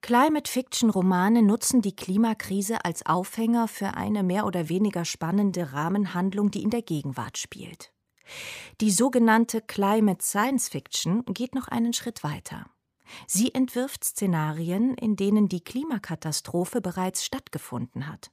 Climate Fiction-Romane nutzen die Klimakrise als Aufhänger für eine mehr oder weniger spannende Rahmenhandlung, die in der Gegenwart spielt. Die sogenannte Climate Science Fiction geht noch einen Schritt weiter. Sie entwirft Szenarien, in denen die Klimakatastrophe bereits stattgefunden hat.